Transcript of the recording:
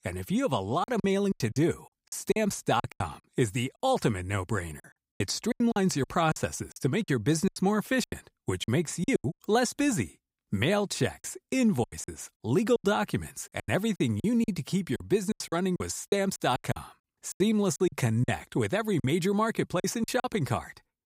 And if you have a lot of mailing to do, Stamps.com is the ultimate no-brainer. It streamlines your processes to make your business more efficient, which makes you less busy. Mail checks, invoices, legal documents, and everything you need to keep your business running with Stamps.com seamlessly connect with every major marketplace and shopping cart.